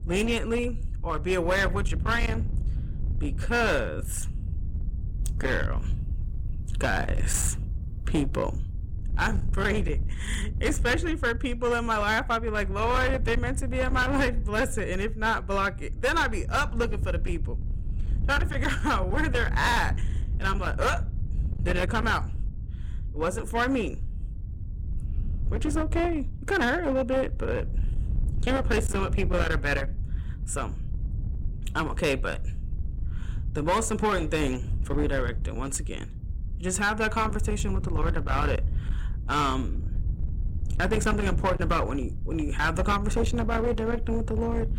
leniently or be aware of what you're praying because girl guys people I prayed it, especially for people in my life. I'll be like, Lord, if they are meant to be in my life, bless it, and if not, block it. Then I'd be up looking for the people, trying to figure out where they're at, and I'm like, Oh, did it come out? It wasn't for me, which is okay. It kind of hurt a little bit, but he replaces them with people that are better, so I'm okay. But the most important thing for redirecting, once again, just have that conversation with the Lord about it. Um I think something important about when you when you have the conversation about redirecting with the Lord,